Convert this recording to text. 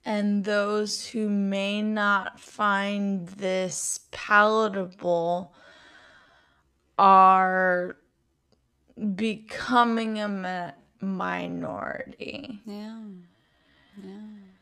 and those who may not find this palatable are Becoming a mi- minority, yeah, yeah,